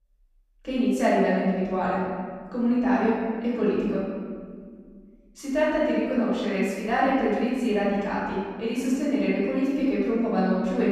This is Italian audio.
che inizia a livello individuale, comunitario e politico. Si tratta di riconoscere e sfidare i pregiudizi radicati e di sostenere le politiche che promuovano più